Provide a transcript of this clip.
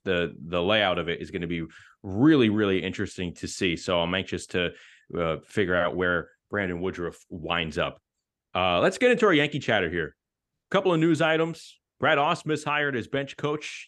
the the layout of it is going to be really really interesting to see. so I'm anxious to uh, figure out where Brandon Woodruff winds up. uh let's get into our Yankee chatter here. a couple of news items. Brad Osmus hired as bench coach